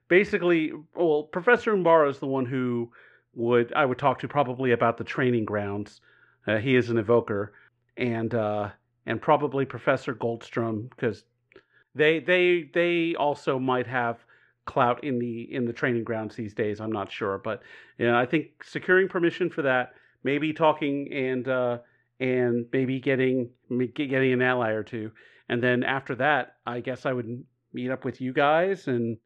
basically well, Professor Umbara is the one who would I would talk to probably about the training grounds. Uh, he is an evoker. And uh, and probably Professor Goldstrom, because they they they also might have clout in the in the training grounds these days. I'm not sure, but you know, I think securing permission for that, maybe talking and uh, and maybe getting getting an ally or two, and then after that, I guess I would meet up with you guys and